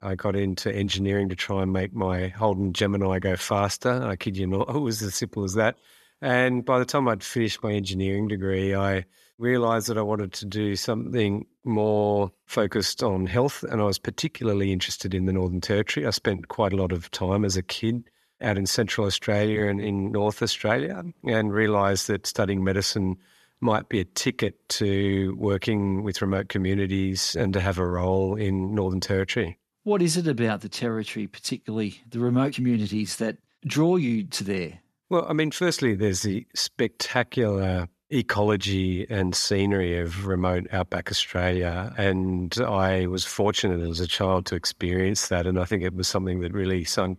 I got into engineering to try and make my Holden Gemini go faster. I kid you not, it was as simple as that. And by the time I'd finished my engineering degree I realized that I wanted to do something more focused on health and I was particularly interested in the Northern Territory. I spent quite a lot of time as a kid out in central Australia and in north Australia and realized that studying medicine might be a ticket to working with remote communities and to have a role in Northern Territory. What is it about the territory, particularly the remote communities that draw you to there? Well, I mean, firstly, there's the spectacular ecology and scenery of remote outback Australia. And I was fortunate as a child to experience that. And I think it was something that really sunk